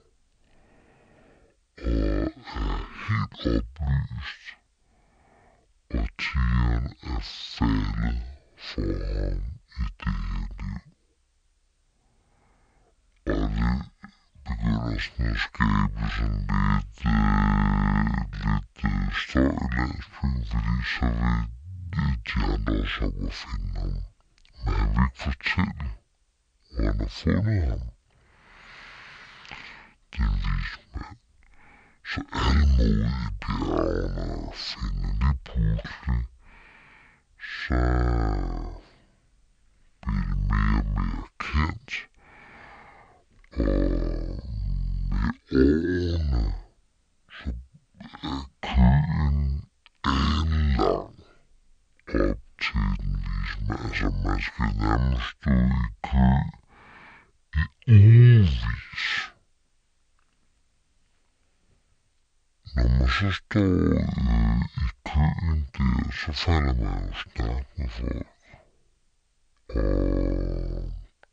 og er helt oplyst, og er faldet for ham i det her liv. Og det begynder sådan at skabe sådan lidt, øh, lidt, støj i landsbyen, fordi så vil de andre også op og finde ham. Men han vil ikke fortælle, hvor han har fundet ham, den vis mand. Så alle må ud i bjergene og finder lige pludselig, så bliver det mere og mere kendt. Og med årene, så er køen lang op til den mand. Altså man skal nærmest stå i kø i ugevis når man så står øh, i køen der, så falder man jo snak med folk, og